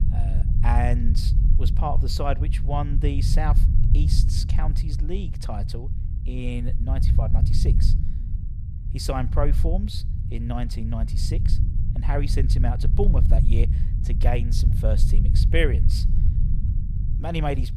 uh, and was part of the side which won the South East Counties League title in 95-96. He signed pro forms in 1996 and Harry sent him out to Bournemouth that year to gain some first team experience manny made his